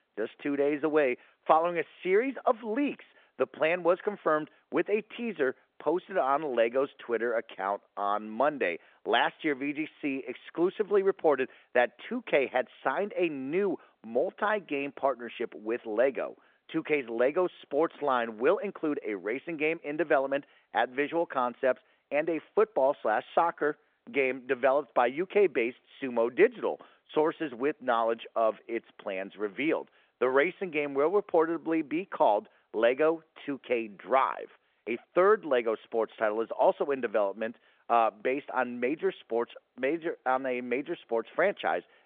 just two days away, following a series of leaks, the plan was confirmed with a teaser posted on LEGO's Twitter account on Monday. Last year, VGC exclusively reported that 2K had signed a new multi game partnership with LEGO. 2K's LEGO sports line will include a racing game in development at Visual Concepts and a football slash soccer game developed by UK based Sumo Digital. Sources with knowledge of its plans revealed. The racing game will reportedly be called Lego 2K Drive. A third Lego sports title is also in development, uh, based on major sports major on a major sports franchise.